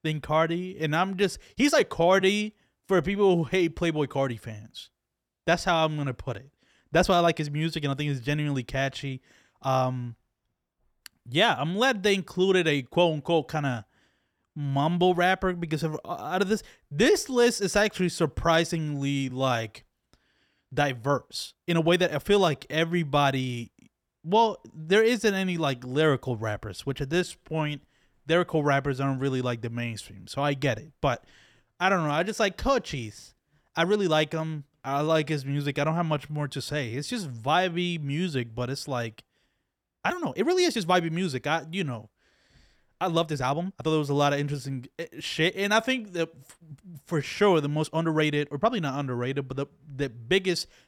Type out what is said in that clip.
than Cardi. And I'm just—he's like Cardi for people who hate Playboy Cardi fans. That's how I'm gonna put it. That's why I like his music, and I think it's genuinely catchy um yeah i'm glad they included a quote unquote kind of mumble rapper because of out of this this list is actually surprisingly like diverse in a way that i feel like everybody well there isn't any like lyrical rappers which at this point lyrical rappers aren't really like the mainstream so i get it but i don't know i just like Coachies. i really like him i like his music i don't have much more to say it's just vibey music but it's like I don't know. It really is just vibey music. I, you know, I love this album. I thought there was a lot of interesting shit. And I think that f- for sure the most underrated, or probably not underrated, but the, the biggest,